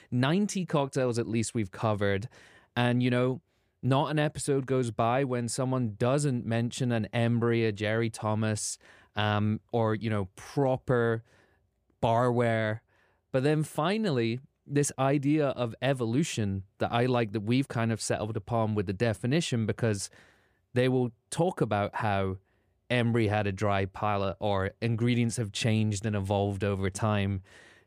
ninety cocktails at least we've covered, and you know. Not an episode goes by when someone doesn't mention an Embry, a Jerry Thomas, um, or, you know, proper barware. But then finally, this idea of evolution that I like that we've kind of settled upon with the definition because they will talk about how Embry had a dry pilot or ingredients have changed and evolved over time.